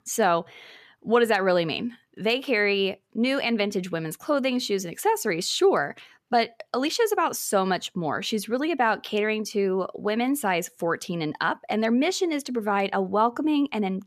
So, what does that really mean? They carry new and vintage women's clothing, shoes, and accessories. Sure. But Alicia is about so much more. She's really about catering to women size 14 and up. And their mission is to provide a welcoming and